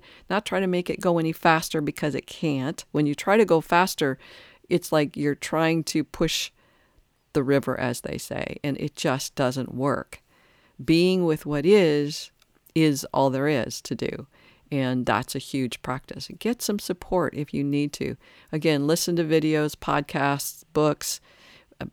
not try to make it go any faster because it can't. When you try to go faster, it's like you're trying to push the river, as they say, and it just doesn't work. Being with what is, is all there is to do. And that's a huge practice. Get some support if you need to. Again, listen to videos, podcasts, books.